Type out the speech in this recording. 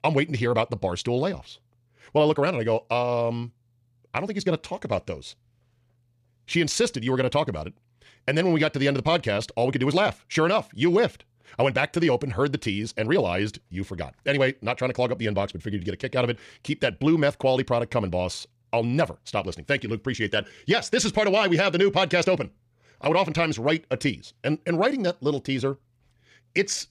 I'm waiting to hear about the barstool layoffs." Well, I look around and I go, um. I don't think he's going to talk about those. She insisted you were going to talk about it. And then when we got to the end of the podcast, all we could do was laugh. Sure enough, you whiffed. I went back to the open, heard the tease, and realized you forgot. Anyway, not trying to clog up the inbox, but figured you'd get a kick out of it. Keep that blue meth quality product coming, boss. I'll never stop listening. Thank you, Luke. Appreciate that. Yes, this is part of why we have the new podcast open. I would oftentimes write a tease. And, and writing that little teaser, it's,